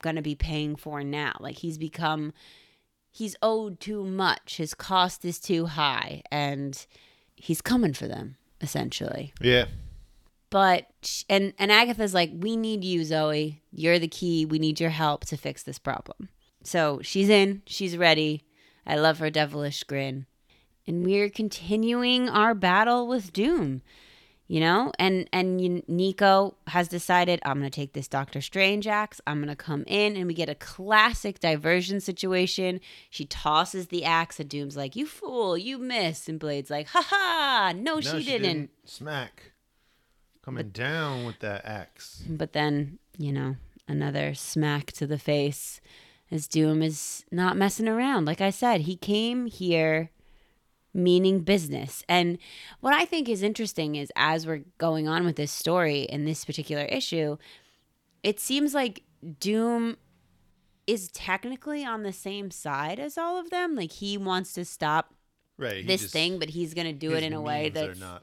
going to be paying for now. Like he's become, he's owed too much. His cost is too high. And he's coming for them, essentially. Yeah. But she, and and Agatha's like we need you, Zoe. You're the key. We need your help to fix this problem. So she's in. She's ready. I love her devilish grin. And we are continuing our battle with Doom. You know. And, and and Nico has decided I'm gonna take this Doctor Strange axe. I'm gonna come in and we get a classic diversion situation. She tosses the axe and Doom's like, "You fool! You miss!" And Blade's like, "Ha ha! No, no, she, she didn't. didn't smack." coming but, down with that axe. But then, you know, another smack to the face as Doom is not messing around. Like I said, he came here meaning business. And what I think is interesting is as we're going on with this story in this particular issue, it seems like Doom is technically on the same side as all of them. Like he wants to stop right, this just, thing, but he's going to do it in a way that